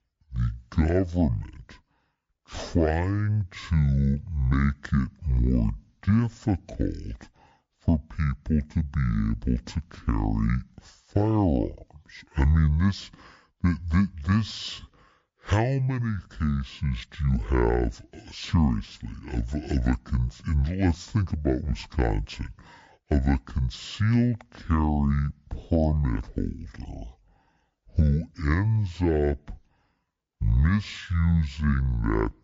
the government trying to make it more difficult for people to be able to carry firearms i mean this this, this how many cases do you have seriously of, of a in, let's think about wisconsin of a concealed carry permit holder who ends up misusing that